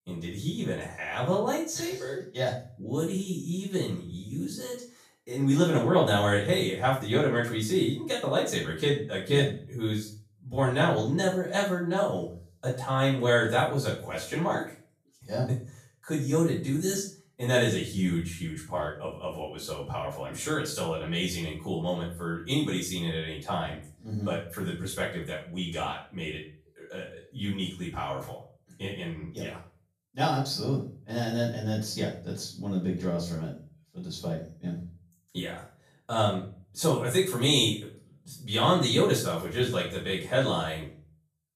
And did he even have a lightsaber? yeah. Would he even use it? And we live in a world now where, hey, half the Yoda merch we see, you can get the lightsaber. A kid, a kid yeah. who's born now will never ever know a time where that was a question mark. Yeah, could Yoda do this? And that is a huge, huge part of of what was so powerful. I'm sure it's still an amazing and cool moment for anybody seeing it at any time. Mm-hmm. But for the perspective that we got, made it uh, uniquely powerful. In, in yep. yeah, no, absolutely, and, and that and that's yeah, that's one of the big draws from it for this fight. Yeah yeah um, so i think for me beyond the yoda stuff which is like the big headline